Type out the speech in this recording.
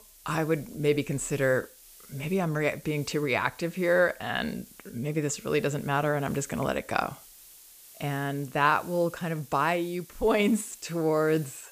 i would maybe consider Maybe I'm re- being too reactive here, and maybe this really doesn't matter, and I'm just going to let it go. And that will kind of buy you points towards